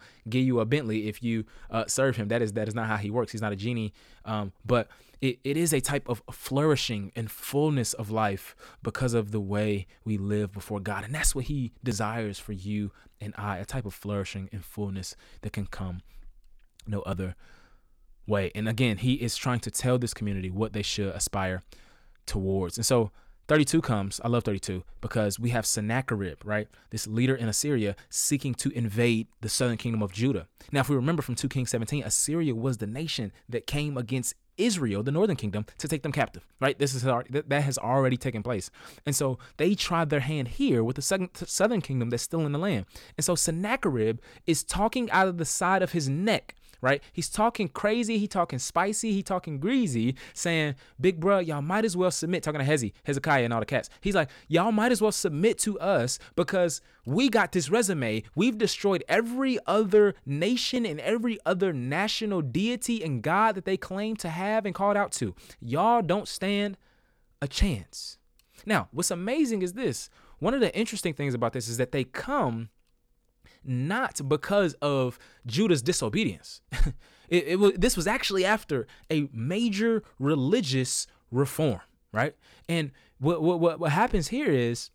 give you a Bentley if you uh, serve him. That is that is not how he works. He's not a genie. Um but it, it is a type of flourishing and fullness of life because of the way we live before God. And that's what he desires for you and I. A type of flourishing and fullness that can come no other way and again he is trying to tell this community what they should aspire towards. And so thirty two comes, I love thirty two, because we have Sennacherib, right? This leader in Assyria seeking to invade the southern kingdom of Judah. Now, if we remember from two kings seventeen, Assyria was the nation that came against Israel, the northern kingdom, to take them captive. Right? This is already, that has already taken place. And so they tried their hand here with the second southern kingdom that's still in the land. And so Sennacherib is talking out of the side of his neck. Right, he's talking crazy. He talking spicy. He talking greasy, saying, "Big bro, y'all might as well submit." Talking to Hezi, Hezekiah, and all the cats. He's like, "Y'all might as well submit to us because we got this resume. We've destroyed every other nation and every other national deity and god that they claim to have and called out to. Y'all don't stand a chance." Now, what's amazing is this. One of the interesting things about this is that they come. Not because of Judah's disobedience. it, it, this was actually after a major religious reform, right? And what what what happens here is,